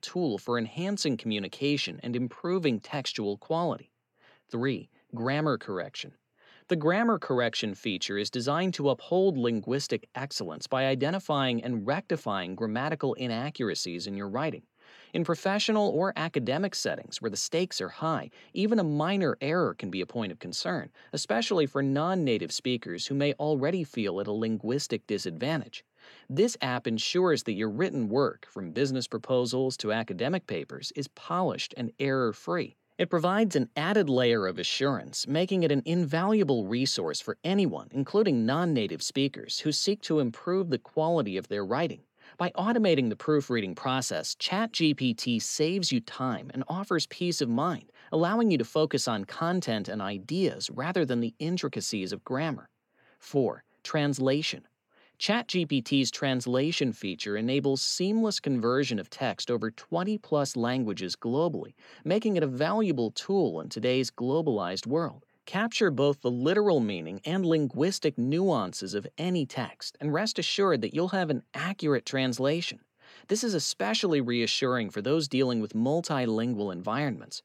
tool for enhancing communication and improving textual quality. 3. Grammar Correction the Grammar Correction feature is designed to uphold linguistic excellence by identifying and rectifying grammatical inaccuracies in your writing. In professional or academic settings where the stakes are high, even a minor error can be a point of concern, especially for non native speakers who may already feel at a linguistic disadvantage. This app ensures that your written work, from business proposals to academic papers, is polished and error free. It provides an added layer of assurance, making it an invaluable resource for anyone, including non native speakers, who seek to improve the quality of their writing. By automating the proofreading process, ChatGPT saves you time and offers peace of mind, allowing you to focus on content and ideas rather than the intricacies of grammar. 4. Translation ChatGPT's translation feature enables seamless conversion of text over 20 plus languages globally, making it a valuable tool in today's globalized world. Capture both the literal meaning and linguistic nuances of any text, and rest assured that you'll have an accurate translation. This is especially reassuring for those dealing with multilingual environments.